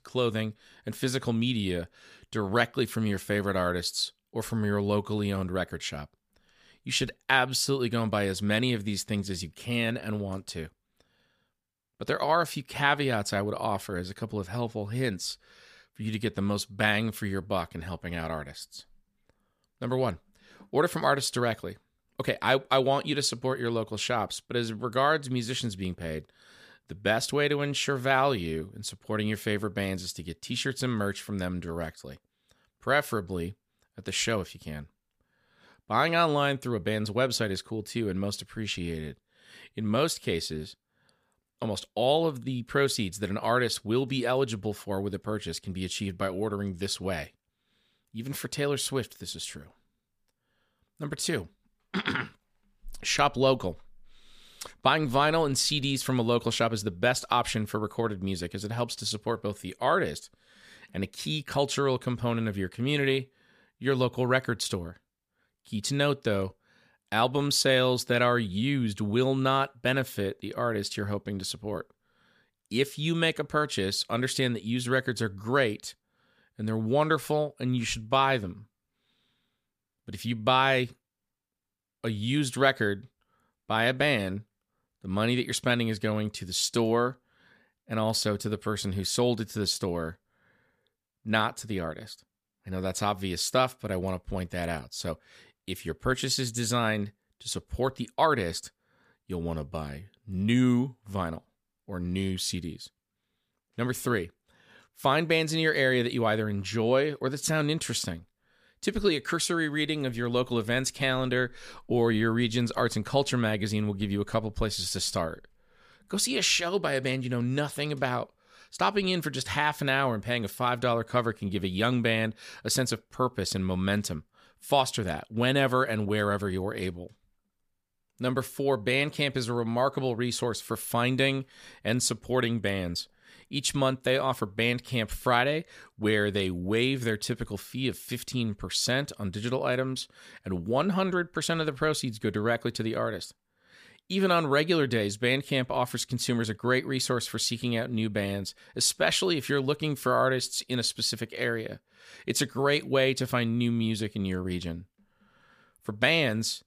clothing, and physical media directly from your favorite artists or from your locally owned record shop. You should absolutely go and buy as many of these things as you can and want to. But there are a few caveats I would offer as a couple of helpful hints for you to get the most bang for your buck in helping out artists. Number one, order from artists directly. Okay, I, I want you to support your local shops, but as regards musicians being paid, the best way to ensure value in supporting your favorite bands is to get t shirts and merch from them directly, preferably at the show if you can. Buying online through a band's website is cool too and most appreciated. In most cases, Almost all of the proceeds that an artist will be eligible for with a purchase can be achieved by ordering this way. Even for Taylor Swift, this is true. Number two, shop local. Buying vinyl and CDs from a local shop is the best option for recorded music as it helps to support both the artist and a key cultural component of your community, your local record store. Key to note though, album sales that are used will not benefit the artist you're hoping to support if you make a purchase understand that used records are great and they're wonderful and you should buy them but if you buy a used record by a band the money that you're spending is going to the store and also to the person who sold it to the store not to the artist i know that's obvious stuff but i want to point that out so if your purchase is designed to support the artist, you'll want to buy new vinyl or new CDs. Number three, find bands in your area that you either enjoy or that sound interesting. Typically, a cursory reading of your local events calendar or your region's arts and culture magazine will give you a couple places to start. Go see a show by a band you know nothing about. Stopping in for just half an hour and paying a $5 cover can give a young band a sense of purpose and momentum. Foster that whenever and wherever you're able. Number four, Bandcamp is a remarkable resource for finding and supporting bands. Each month, they offer Bandcamp Friday, where they waive their typical fee of 15% on digital items, and 100% of the proceeds go directly to the artist. Even on regular days, Bandcamp offers consumers a great resource for seeking out new bands, especially if you're looking for artists in a specific area. It's a great way to find new music in your region. For bands,